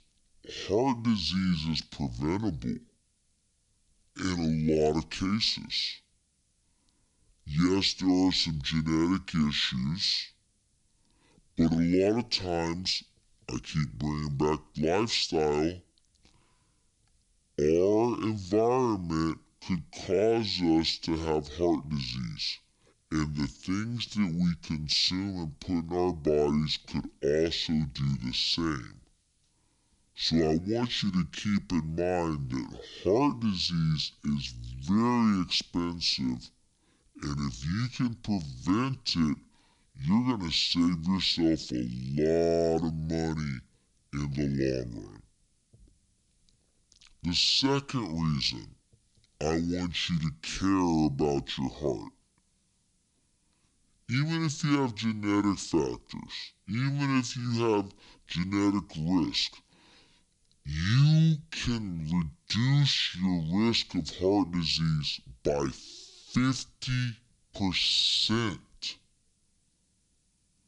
heart disease is preventable in a lot of cases yes there are some genetic issues but a lot of times i keep bringing back lifestyle our environment could cause us to have heart disease and the things that we consume and put in our bodies could also do the same. So, I want you to keep in mind that heart disease is very expensive. And if you can prevent it, you're gonna save yourself a lot of money in the long run. The second reason I want you to care about your heart, even if you have genetic factors, even if you have genetic risk, you can reduce your risk of heart disease by